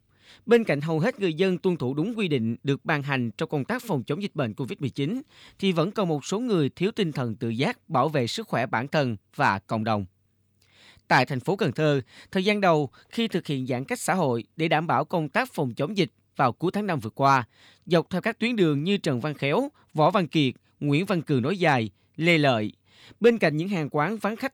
Bên cạnh hầu hết người dân tuân thủ đúng quy định được ban hành trong công tác phòng chống dịch bệnh COVID-19, thì vẫn còn một số người thiếu tinh thần tự giác bảo vệ sức khỏe bản thân và cộng đồng tại thành phố Cần Thơ thời gian đầu khi thực hiện giãn cách xã hội để đảm bảo công tác phòng chống dịch vào cuối tháng 5 vừa qua, dọc theo các tuyến đường như Trần Văn Khéo, Võ Văn Kiệt, Nguyễn Văn Cừ Nói dài, Lê Lợi. Bên cạnh những hàng quán vắng